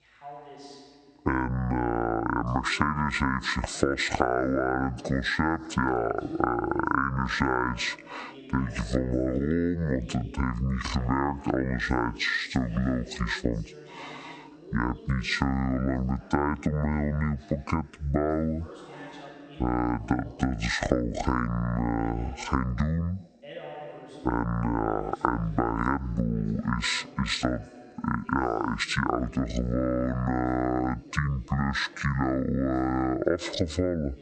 En uh, ja, Mercedes heeft zich vastgehouden aan het concept. Ja, uh, enerzijds denk je van waarom, want het heeft niet gewerkt. Anderzijds is het ook logisch, want... Je hebt niet zo heel lang de tijd om een heel nieuw pakket te bouwen. Uh, dat, dat is gewoon geen, uh, geen doen. En, uh, en bij Red Bull is, is, dat, uh, ja, is die auto gewoon uh, 10 plus kilo uh, afgevallen.